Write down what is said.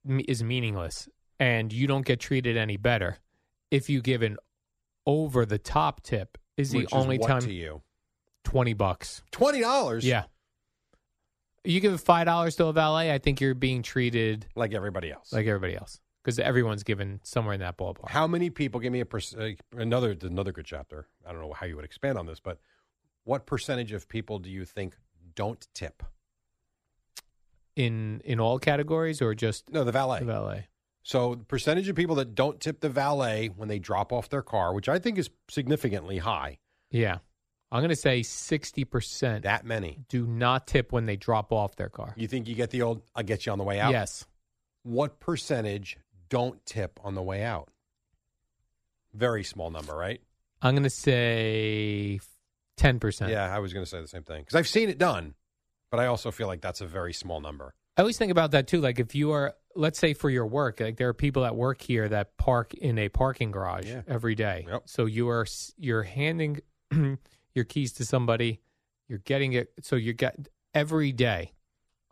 is meaningless and you don't get treated any better if you give an over the top tip is Which the is only what time to you twenty bucks twenty dollars yeah you give five dollars to a valet. I think you're being treated like everybody else. Like everybody else, because everyone's given somewhere in that ballpark. How many people give me a Another another good chapter. I don't know how you would expand on this, but what percentage of people do you think don't tip? In in all categories or just no the valet The valet. So the percentage of people that don't tip the valet when they drop off their car, which I think is significantly high. Yeah i'm going to say 60% that many do not tip when they drop off their car you think you get the old i get you on the way out yes what percentage don't tip on the way out very small number right i'm going to say 10% yeah i was going to say the same thing because i've seen it done but i also feel like that's a very small number i always think about that too like if you are let's say for your work like there are people at work here that park in a parking garage yeah. every day yep. so you are you're handing your keys to somebody you're getting it so you get every day